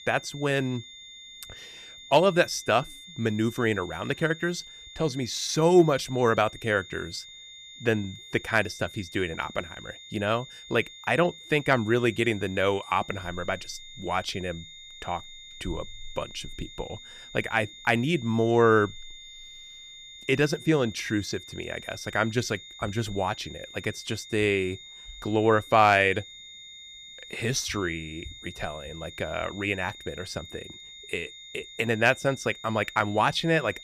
that's when all of that stuff maneuvering around the characters tells me so much more about the characters than the kind of stuff he's doing in Oppenheimer, you know? Like I don't think I'm really getting the know Oppenheimer by just watching him talk to a bunch of people. Like I I need more it doesn't feel intrusive to me. I guess, like I'm just like I'm just watching it. Like it's just a glorified history retelling, like a reenactment or something. It, it and in that sense, like I'm like I'm watching it. Like